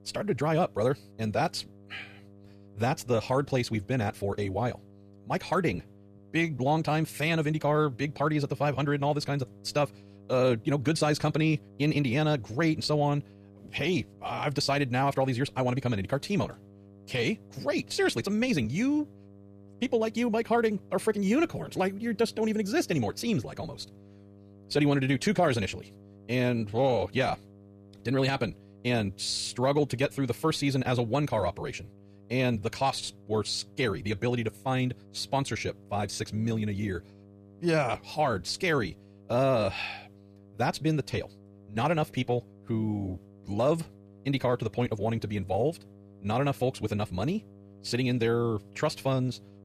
it started to dry up, brother, and that's that's the hard place we've been at for a while. Mike Harding, big long-time fan of IndyCar, big parties at the 500 and all this kinds of stuff. Uh, you know, good-sized company in Indiana, great and so on. Hey, I've decided now after all these years I want to become an IndyCar team owner. K great seriously, it's amazing. You people like you, Mike Harding, are freaking unicorns. Like you just don't even exist anymore, it seems like almost. Said he wanted to do two cars initially. And oh yeah. Didn't really happen and struggled to get through the first season as a one car operation and the costs were scary the ability to find sponsorship 5 6 million a year yeah hard scary uh that's been the tale not enough people who love indycar to the point of wanting to be involved not enough folks with enough money sitting in their trust funds